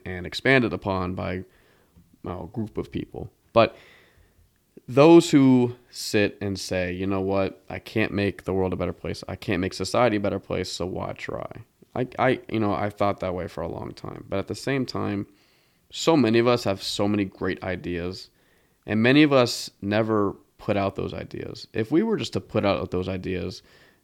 and expanded upon by well, a group of people but those who sit and say you know what i can't make the world a better place i can't make society a better place so why try i i you know i thought that way for a long time but at the same time so many of us have so many great ideas and many of us never put out those ideas. If we were just to put out those ideas